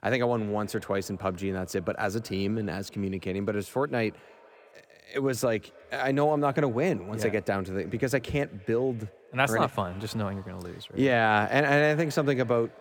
I think I won once or twice in PUBG and that's it. But as a team and as communicating, but as Fortnite, it was like I know I'm not going to win once yeah. I get down to the because I can't build, and that's not any- fun. Just knowing you're going to lose, right? yeah. And and I think something about